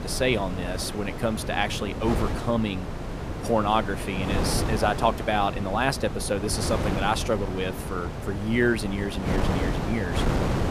to say on this when it comes to actually overcoming pornography. And as as I talked about in the last episode, this is something that I struggled with for for years and years and years and years and years.